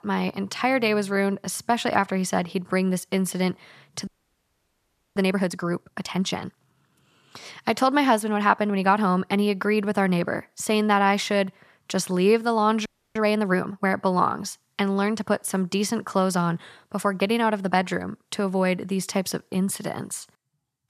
my entire day was ruined, especially after he said he'd bring this incident to the neighborhood's group attention. I told my husband what happened when he got home, and he agreed with our neighbor, saying that I should just leave the lingerie in the room where it belongs. And learn to put some decent clothes on before getting out of the bedroom to avoid these types of incidents.